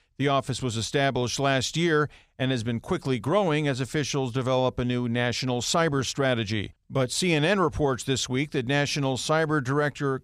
The office was established last year. And has been quickly growing as officials develop a new national cyber strategy. But CNN reports this week that National Cyber Director